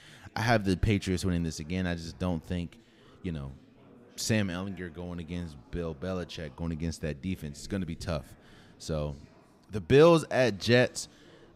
I have the Patriots winning this again. I just don't think you know Sam Ellinger going against Bill Belichick going against that defense. It's going to be tough. So the Bills at Jets,